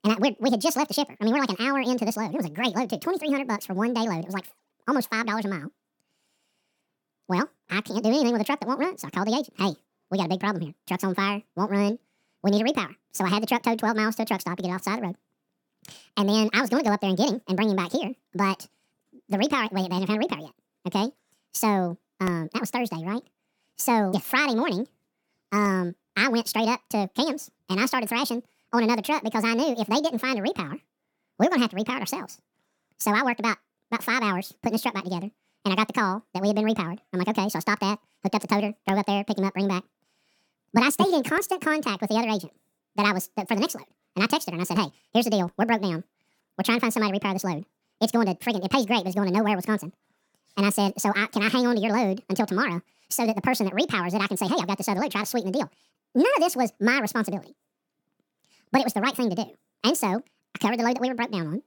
And I we're we had just left the shipper. I mean, we're like an hour into this load. It was a great load, too. 2300 bucks for one day load. It was like f- almost 5 dollars a mile. Well, I can't do anything with a truck that won't run, so I called the agent. Hey, we got a big problem here. Trucks on fire, won't run. We need a repower. So I had the truck towed 12 miles to a truck stop to get it off the side of the road. And then I was gonna go up there and get him and bring him back here, but the repower well, they hadn't found a repower yet. Okay. So um that was Thursday, right? So yeah. Friday morning, um, I went straight up to Cam's and I started thrashing on another truck because I knew if they didn't find a repower, we were going to have to repower it ourselves. So I worked about, about five hours putting this truck back together and I got the call that we had been repowered. I'm like, okay. So I stopped that, hooked up the toter, drove up there, pick him up, bring him back. But I stayed in constant contact with the other agent that I was that for the next load. And I texted her and I said, Hey, here's the deal. We're broke down. We're trying to find somebody to repower this load. It's going to friggin', it pays great, but it's going to nowhere, Wisconsin. And I said, So I can I hang on to your load until tomorrow so that the person that repowers it, I can say, Hey, I've got this other load. Try to sweeten the deal. None of this was my responsibility. But it was the right thing to do. And so I covered the load that we were broke down on.